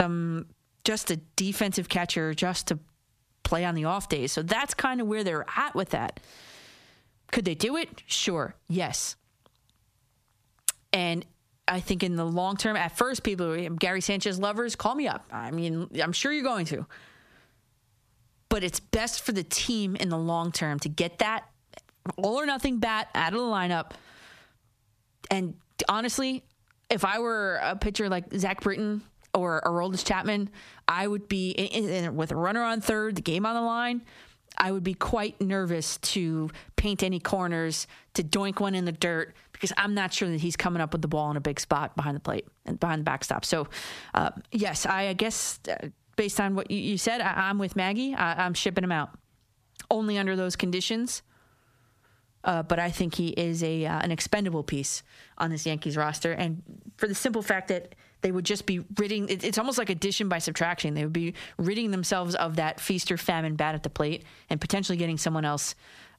just a defensive catcher just to play on the off days. So that's kind of where they're at with that. Could they do it? Sure. Yes. And I think in the long term, at first, people, Gary Sanchez lovers, call me up. I mean, I'm sure you're going to. But it's best for the team in the long term to get that all or nothing bat out of the lineup. And honestly, if I were a pitcher like Zach Britton or Aroldis Chapman, I would be in, in, with a runner on third, the game on the line. I would be quite nervous to paint any corners to doink one in the dirt because I'm not sure that he's coming up with the ball in a big spot behind the plate and behind the backstop. So, uh, yes, I, I guess based on what you, you said, I, I'm with Maggie. I, I'm shipping him out only under those conditions. Uh, but I think he is a uh, an expendable piece on this Yankees roster and for the simple fact that they would just be ridding it's almost like addition by subtraction they would be ridding themselves of that feaster famine bat at the plate and potentially getting someone else